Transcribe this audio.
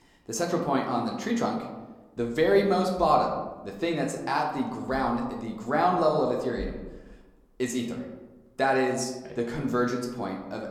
the central point on the tree trunk. The very most bottom, the thing that's at the ground, the ground level of Ethereum is Ether. That is right. the convergence point of